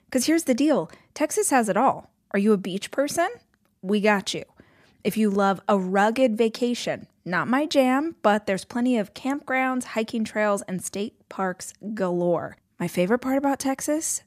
Because here's the deal Texas has it all. Are you a beach person? We got you. If you love a rugged vacation, not my jam, but there's plenty of campgrounds, hiking trails, and state parks galore. My favorite part about Texas